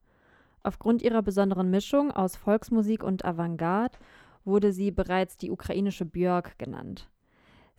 Aufgrund ihrer besonderen Mischung aus Volksmusik und Avantgarde wurde sie bereits die ukrainische Björk genannt.